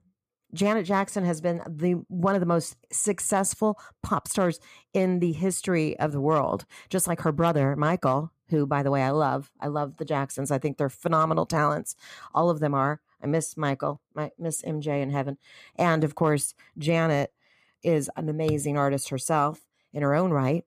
janet jackson has been the one of the most successful pop stars in the history of the world just like her brother michael who by the way i love i love the jacksons i think they're phenomenal talents all of them are I miss Michael, my, miss MJ in heaven. And of course, Janet is an amazing artist herself in her own right.